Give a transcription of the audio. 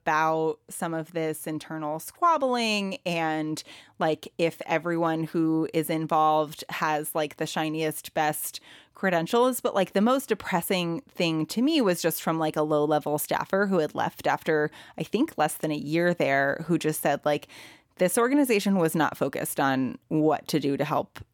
some of this internal squabbling, and like if everyone who is involved has like the shiniest, best credentials. But like the most depressing thing to me was just from like a low level staffer who had left after I think less than a year there, who just said, like, this organization was not focused on what to do to help